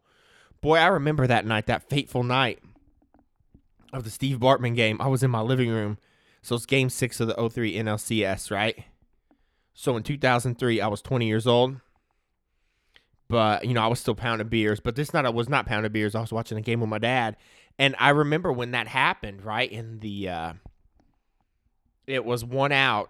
boy, I remember that night, that fateful night of the Steve Bartman game. I was in my living room. So it's game six of the 03 NLCS, right? so in 2003 i was 20 years old but you know i was still pounding beers but this night i was not pounding beers i was watching a game with my dad and i remember when that happened right in the uh, it was one